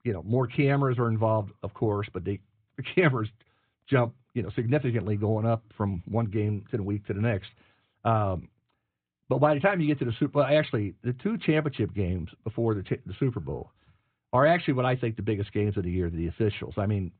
you know more cameras are involved, of course, but the cameras jump you know significantly going up from one game to the week to the next um, but by the time you get to the Super Bowl, well, actually the two championship games before the the Super Bowl are actually what i think the biggest games of the year are the officials i mean